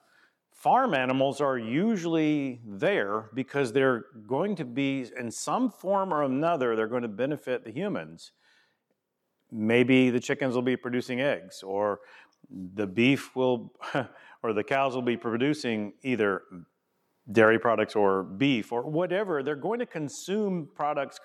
Farm animals are usually there because they're going to be in some form or another, they're going to benefit the humans. Maybe the chickens will be producing eggs, or the beef will, or the cows will be producing either dairy products or beef or whatever. They're going to consume products